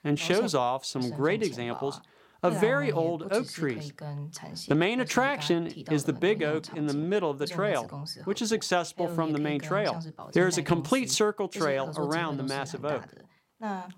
and shows off some great examples of very old oak trees. The main attraction is the big oak in the middle of the trail, which is accessible from the main trail. There is a complete circle trail around the massive oak.